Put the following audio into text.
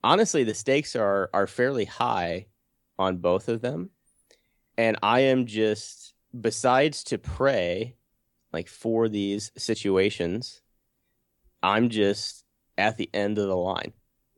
honestly the stakes are are fairly high on both of them, and I am just besides to pray like for these situations. I'm just at the end of the line.